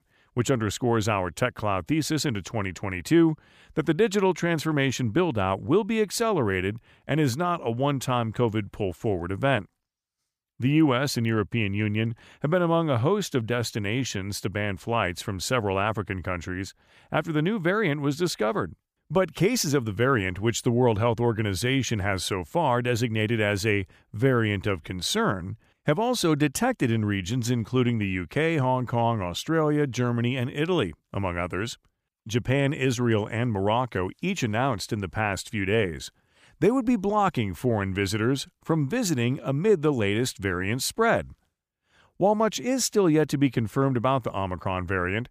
which underscores our tech cloud thesis into 2022 that the digital transformation buildout will be accelerated and is not a one-time covid pull forward event. The US and European Union have been among a host of destinations to ban flights from several African countries after the new variant was discovered. But cases of the variant which the World Health Organization has so far designated as a variant of concern have also detected in regions including the UK, Hong Kong, Australia, Germany, and Italy, among others. Japan, Israel, and Morocco each announced in the past few days they would be blocking foreign visitors from visiting amid the latest variant spread. While much is still yet to be confirmed about the Omicron variant,